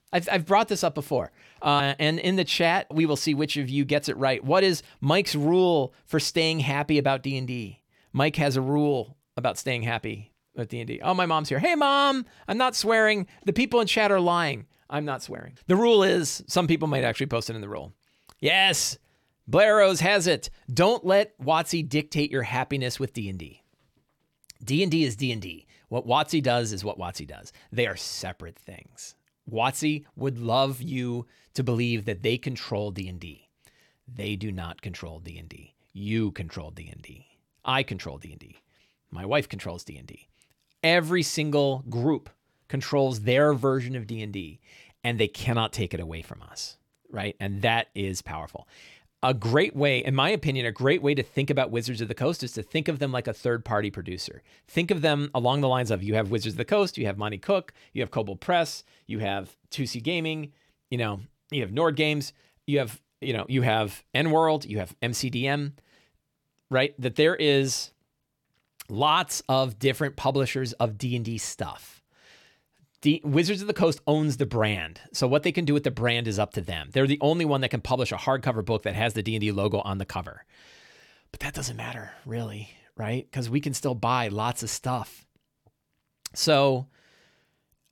I've, I've brought this up before, uh, and in the chat we will see which of you gets it right. What is Mike's rule for staying happy about D and D? Mike has a rule about staying happy with D and D. Oh, my mom's here. Hey, mom! I'm not swearing. The people in chat are lying. I'm not swearing. The rule is some people might actually post it in the rule. Yes, Blair Rose has it. Don't let Watsy dictate your happiness with D and D. D and D is D and D. What Watsi does is what Watsi does. They are separate things. Watsi would love you to believe that they control D&D. They do not control d and You control d and I control D&D. My wife controls D&D. Every single group controls their version of D&D and they cannot take it away from us, right? And that is powerful. A great way, in my opinion, a great way to think about Wizards of the Coast is to think of them like a third party producer. Think of them along the lines of you have Wizards of the Coast, you have Monty Cook, you have Kobold Press, you have 2C Gaming, you know, you have Nord Games, you have, you know, you have Nworld, you have MCDM, right? That there is lots of different publishers of D D stuff the wizards of the coast owns the brand so what they can do with the brand is up to them they're the only one that can publish a hardcover book that has the d&d logo on the cover but that doesn't matter really right because we can still buy lots of stuff so